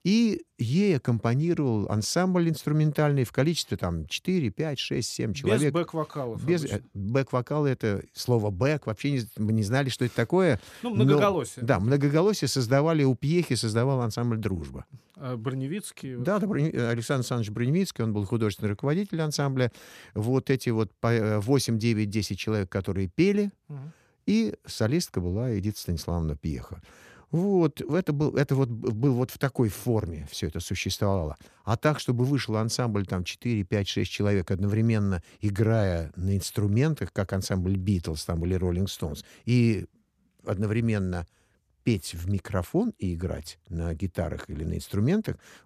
И ей аккомпонировал ансамбль инструментальный в количестве там, 4, 5, 6, 7 человек. Без бэк вокалов. Бэк Без... — это слово бэк. Вообще мы не знали, что это такое. Ну, многоголосие. Но, да, многоголосие создавали у пьехи, создавал ансамбль дружба. А — Броневицкий? — Да, Александр Александрович Броневицкий, он был художественный руководитель ансамбля. Вот эти вот 8-9-10 человек, которые пели, uh-huh. и солистка была Эдита Станиславовна Пьеха. Вот. Это, был, это вот, был вот в такой форме все это существовало. А так, чтобы вышел ансамбль, там, 4-5-6 человек, одновременно играя на инструментах, как ансамбль «Битлз» или «Роллинг Стоунс», и одновременно петь в микрофон и играть на гитарах или на инструментах,